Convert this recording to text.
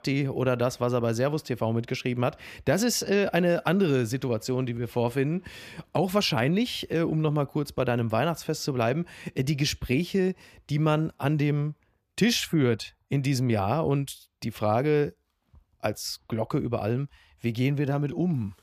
oder das, was er bei Servus TV mitgeschrieben hat. Das ist äh, eine andere Situation, die wir vorfinden. Auch wahrscheinlich, äh, um nochmal kurz bei deinem Weihnachtsfest zu bleiben, äh, die Gespräche. Die man an dem Tisch führt in diesem Jahr. Und die Frage, als Glocke über allem, wie gehen wir damit um?